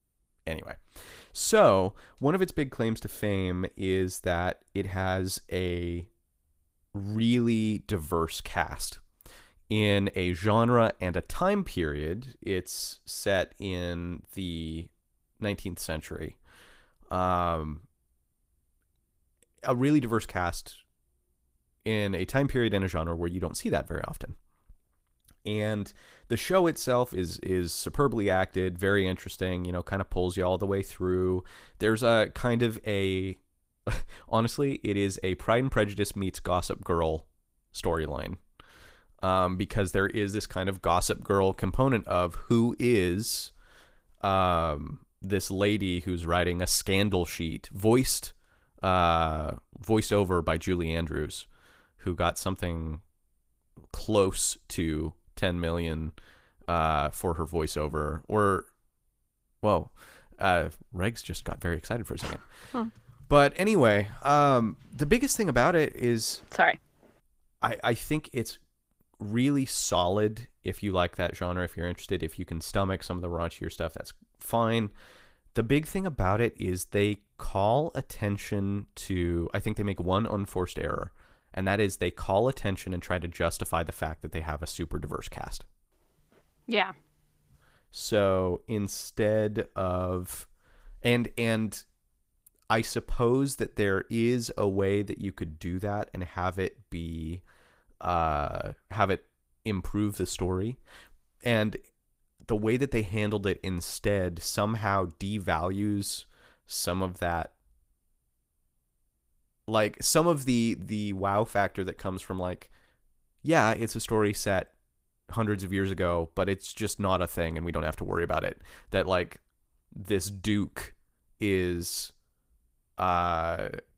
anyway so, one of its big claims to fame is that it has a really diverse cast. In a genre and a time period, it's set in the 19th century. Um a really diverse cast in a time period and a genre where you don't see that very often. And the show itself is is superbly acted, very interesting. You know, kind of pulls you all the way through. There's a kind of a, honestly, it is a Pride and Prejudice meets Gossip Girl storyline, um, because there is this kind of Gossip Girl component of who is um, this lady who's writing a scandal sheet, voiced uh, voiced over by Julie Andrews, who got something close to. 10 million uh for her voiceover or whoa, well, uh Reg's just got very excited for a second. Huh. But anyway, um the biggest thing about it is sorry I, I think it's really solid if you like that genre, if you're interested. If you can stomach some of the raunchier stuff, that's fine. The big thing about it is they call attention to I think they make one unforced error and that is they call attention and try to justify the fact that they have a super diverse cast. Yeah. So instead of and and I suppose that there is a way that you could do that and have it be uh have it improve the story and the way that they handled it instead somehow devalues some of that like some of the the wow factor that comes from like yeah, it's a story set hundreds of years ago, but it's just not a thing and we don't have to worry about it that like this duke is